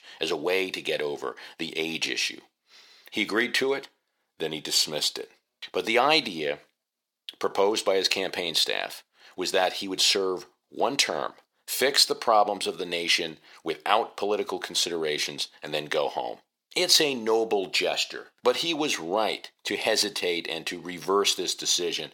as a way to get over the age issue. He agreed to it, then he dismissed it. But the idea proposed by his campaign staff was that he would serve one term, fix the problems of the nation without political considerations, and then go home. It's a noble gesture, but he was right to hesitate and to reverse this decision